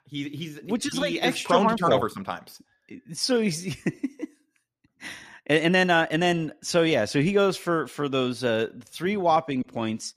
He he's which, which is, he like extra is prone harmful. to turnover sometimes. So he's And then, uh, and then, so yeah, so he goes for for those uh, three whopping points,